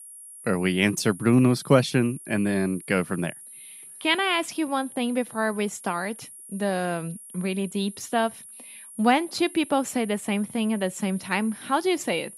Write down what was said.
where we answer Bruno's question and then go from there. Can I ask you one thing before we start the really deep stuff? When two people say the same thing at the same time, how do you say it?